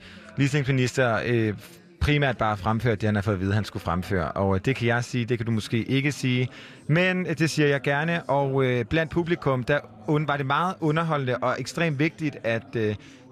ligestillingsminister, øh, primært bare fremførte det, han havde fået at vide, at han skulle fremføre. Og øh, det kan jeg sige, det kan du måske ikke sige, men øh, det siger jeg gerne. Og øh, blandt publikum der var det meget underholdende og ekstremt vigtigt, at... Øh,